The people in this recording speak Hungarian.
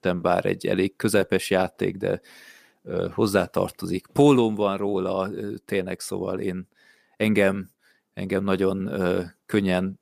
bár egy elég közepes játék, de uh, hozzátartozik. Pólón van róla, tényleg, szóval én, engem engem nagyon ö, könnyen